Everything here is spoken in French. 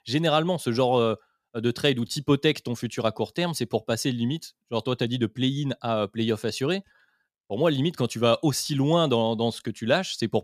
Généralement, ce genre euh, de trade ou tu ton futur à court terme, c'est pour passer limite. Genre, toi, tu as dit de play-in à play-off assuré. Pour moi, limite, quand tu vas aussi loin dans, dans ce que tu lâches, c'est pour